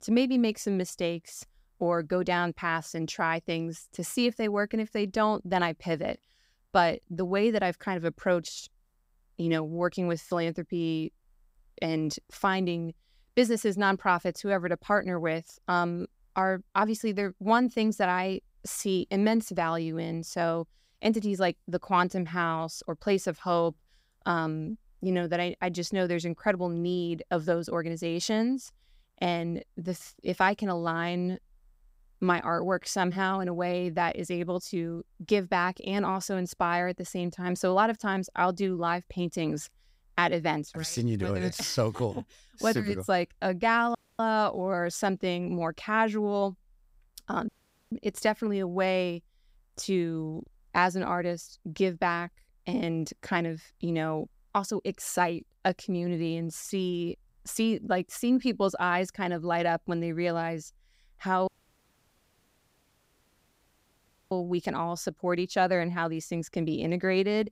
to maybe make some mistakes or go down paths and try things to see if they work and if they don't then i pivot but the way that i've kind of approached you know working with philanthropy and finding businesses nonprofits whoever to partner with um are obviously they're one things that i see immense value in so Entities like the Quantum House or Place of Hope, um, you know, that I, I just know there's incredible need of those organizations. And this, if I can align my artwork somehow in a way that is able to give back and also inspire at the same time. So a lot of times I'll do live paintings at events. I've right? seen you do whether, it. It's so cool. whether Super it's cool. like a gala or something more casual, um, it's definitely a way to as an artist give back and kind of you know also excite a community and see see like seeing people's eyes kind of light up when they realize how we can all support each other and how these things can be integrated